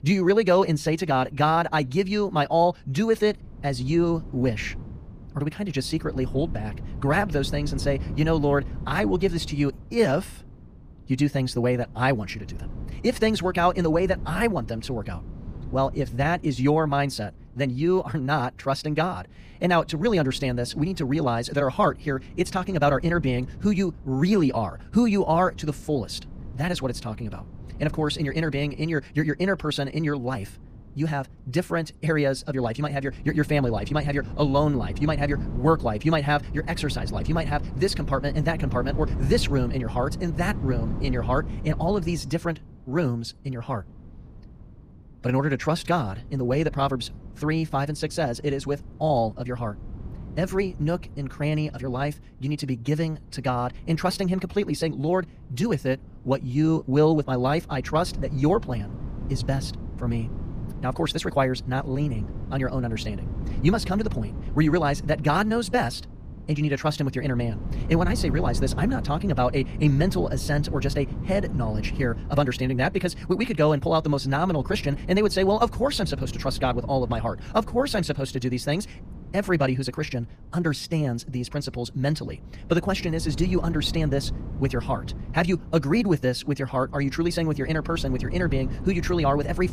Do you really go and say to God, God, I give you my all, do with it as you wish? Or do we kind of just secretly hold back, grab those things, and say, You know, Lord, I will give this to you if you do things the way that I want you to do them? If things work out in the way that I want them to work out, well, if that is your mindset, then you are not trusting God and now, to really understand this, we need to realize that our heart here it's talking about our inner being, who you really are, who you are to the fullest. that is what it's talking about, and of course, in your inner being in your your your inner person, in your life, you have Different areas of your life. You might have your, your, your family life. You might have your alone life. You might have your work life. You might have your exercise life. You might have this compartment and that compartment, or this room in your heart and that room in your heart, and all of these different rooms in your heart. But in order to trust God in the way that Proverbs 3 5, and 6 says, it is with all of your heart. Every nook and cranny of your life, you need to be giving to God and trusting Him completely, saying, Lord, do with it what you will with my life. I trust that your plan is best for me. Now, of course, this requires not leaning on your own understanding. You must come to the point where you realize that God knows best and you need to trust Him with your inner man. And when I say realize this, I'm not talking about a a mental ascent or just a head knowledge here of understanding that, because we could go and pull out the most nominal Christian and they would say, well, of course I'm supposed to trust God with all of my heart. Of course I'm supposed to do these things. Everybody who's a Christian understands these principles mentally. But the question is, is do you understand this with your heart? Have you agreed with this with your heart? Are you truly saying with your inner person, with your inner being, who you truly are, with every